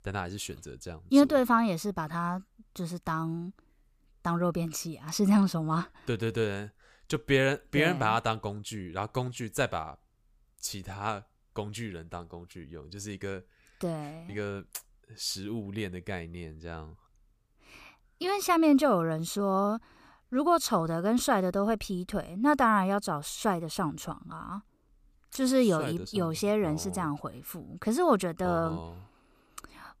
但他还是选择这样，因为对方也是把他就是当当肉便器啊，是这样说吗？对对对，就别人别人把他当工具，然后工具再把其他。工具人当工具用，就是一个对一个食物链的概念这样。因为下面就有人说，如果丑的跟帅的都会劈腿，那当然要找帅的上床啊。就是有一有些人是这样回复、哦，可是我觉得、哦